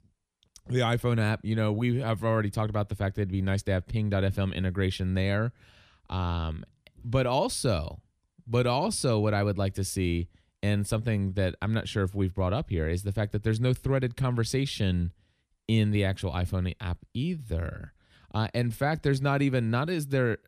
the iphone app you know we've already talked about the fact that it'd be nice to have ping.fm integration there um, but also but also what i would like to see and something that i'm not sure if we've brought up here is the fact that there's no threaded conversation in the actual iphone app either uh, in fact there's not even not is there